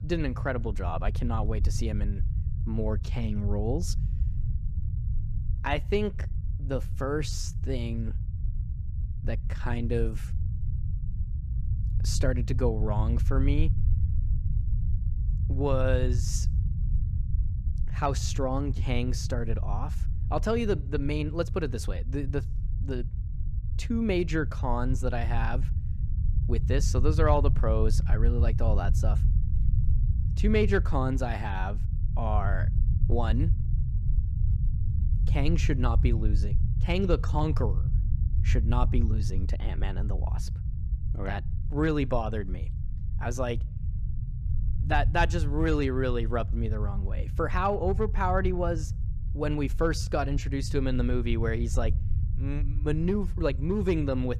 did an incredible job. I cannot wait to see him in more Kang roles. I think the first thing that kind of started to go wrong for me was how strong Kang started off. I'll tell you the the main let's put it this way. The the the two major cons that I have with this. So those are all the pros. I really liked all that stuff. Two major cons I have are one Kang should not be losing. Kang the Conqueror should not be losing to Ant-Man and the Wasp. Okay. That really bothered me. I was like that that just really really rubbed me the wrong way for how overpowered he was when we first got introduced to him in the movie where he's like maneuver like moving them